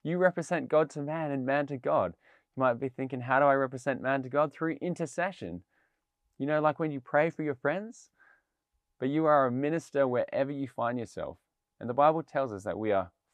You represent God to man and man to God. You might be thinking, how do I represent man to God? Through intercession. You know, like when you pray for your friends. But you are a minister wherever you find yourself. And the Bible tells us that we are